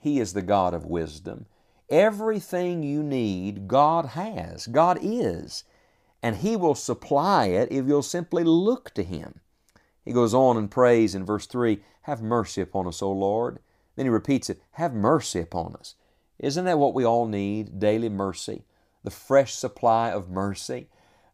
He is the God of wisdom. Everything you need, God has, God is, and He will supply it if you'll simply look to Him. He goes on and prays in verse 3 Have mercy upon us, O Lord. Then He repeats it Have mercy upon us. Isn't that what we all need? Daily mercy, the fresh supply of mercy.